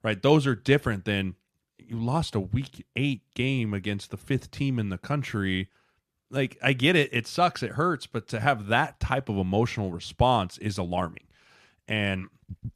right? Those are different than you lost a week eight game against the fifth team in the country like i get it it sucks it hurts but to have that type of emotional response is alarming and